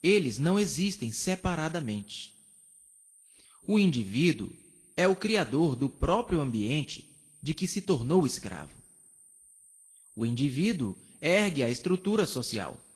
Eles não existem separadamente. O indivíduo é o criador do próprio ambiente de que se tornou escravo. O indivíduo ergue a estrutura social